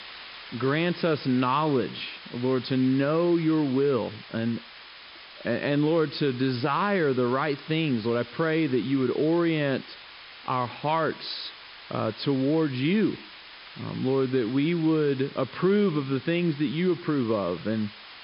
grant us knowledge lord to know your will and And Lord, to desire the right things. Lord, I pray that you would orient our hearts uh, towards you. Um, Lord, that we would approve of the things that you approve of. And